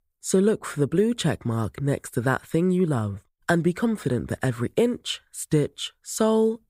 So look for the blue check mark next to that thing you love and be confident that every inch, stitch, sole,